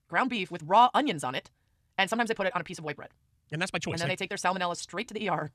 ground beef with raw onions on it. And sometimes they put it on a piece of white bread. And that's by choice. And then like, they take their salmonella straight to the ER.